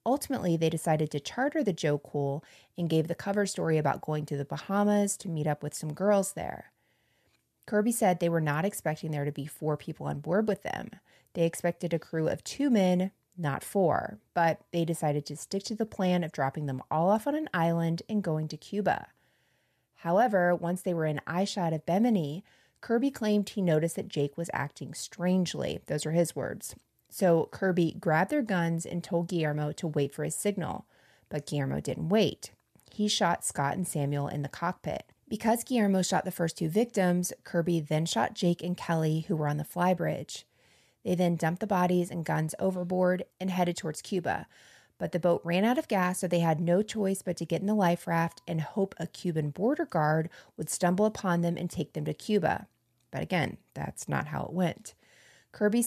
Ultimately, they decided to charter the Joe Cool and gave the cover story about going to the Bahamas to meet up with some girls there. Kirby said they were not expecting there to be four people on board with them. They expected a crew of two men, not four, but they decided to stick to the plan of dropping them all off on an island and going to Cuba. However, once they were in eyeshot of Bemini, Kirby claimed he noticed that Jake was acting strangely. Those are his words. So Kirby grabbed their guns and told Guillermo to wait for his signal, but Guillermo didn't wait. He shot Scott and Samuel in the cockpit. Because Guillermo shot the first two victims, Kirby then shot Jake and Kelly, who were on the flybridge. They then dumped the bodies and guns overboard and headed towards Cuba. But the boat ran out of gas, so they had no choice but to get in the life raft and hope a Cuban border guard would stumble upon them and take them to Cuba. But again, that's not how it went. Kirby